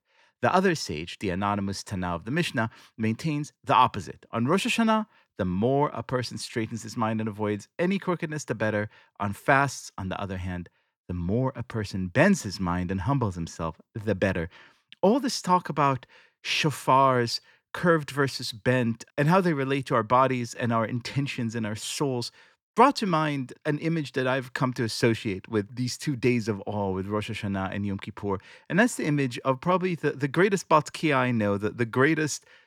The other sage, the anonymous Tanah of the Mishnah, maintains the opposite. On Rosh Hashanah, the more a person straightens his mind and avoids any crookedness, the better. On fasts, on the other hand, the more a person bends his mind and humbles himself, the better. All this talk about shofars, curved versus bent, and how they relate to our bodies and our intentions and our souls. Brought to mind an image that I've come to associate with these two days of awe with Rosh Hashanah and Yom Kippur, and that's the image of probably the, the greatest batkei I know, the, the greatest